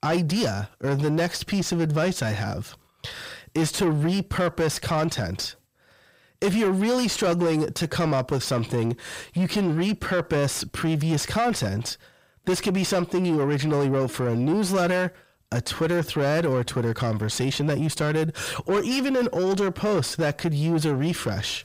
idea or the next piece of advice I have is to repurpose content. If you're really struggling to come up with something, you can repurpose previous content. This could be something you originally wrote for a newsletter, a Twitter thread or a Twitter conversation that you started, or even an older post that could use a refresh.